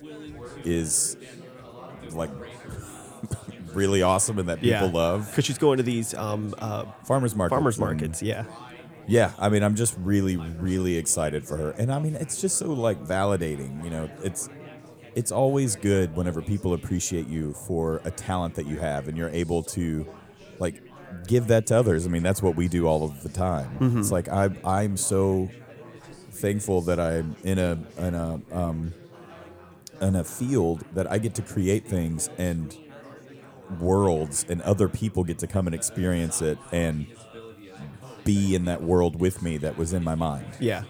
is like really awesome and that people yeah. love because she's going to these um uh farmers market farmers and- markets yeah yeah. I mean, I'm just really, really excited for her. And I mean, it's just so like validating, you know, it's it's always good whenever people appreciate you for a talent that you have and you're able to like give that to others. I mean, that's what we do all of the time. Mm-hmm. It's like I I'm so thankful that I'm in a in a um in a field that I get to create things and worlds and other people get to come and experience it and be in that world with me that was in my mind. Yeah.